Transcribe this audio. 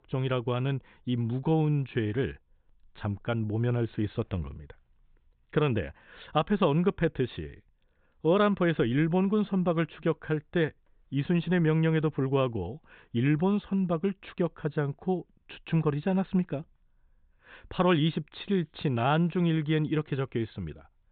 하는 이 무거운 죄를 잠깐 모면할 수 있었던 겁니다. 그런데 앞에서 언급했듯이 어란포에서 일본군 선박을 추격할 때 이순신의 명령에도 불구하고 일본 선박을 추격하지 않고 주춤거리지 않았습니까? 8월 27일 치 난중일기엔 이렇게 적혀 있습니다.